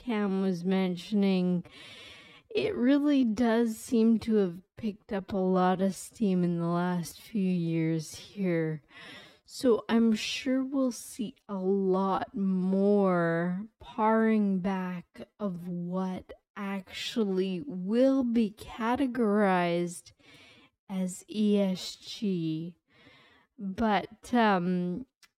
was mentioning, it really does seem to have picked up a lot of steam in the last few years here. So, I'm sure we'll see a lot more parring back of what actually will be categorized as ESG but um,